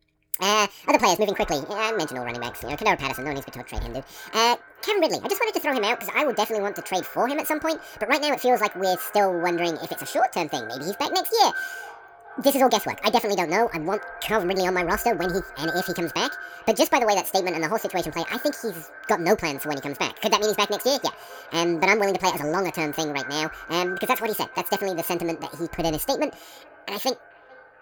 Uh, other players moving quickly. Yeah, I mentioned all running backs. You know, Kadarius Patterson. No one needs to be told to trade him, dude. Uh, Kevin Ridley, I just wanted to throw him out because I will definitely want to trade for him at some point. But right now it feels like we're still wondering if it's a short term thing. Maybe he's back next year. This is all guesswork. I definitely don't know. I want Calvin Ridley on my roster when he and if he comes back. But just by the way that statement and the whole situation play, I think he's got no plans for when he comes back. Could that mean he's back next year? Yeah. Um, but i'm willing to play it as a longer term thing right now um, because that's what he said that's definitely the sentiment that he put in his statement and i think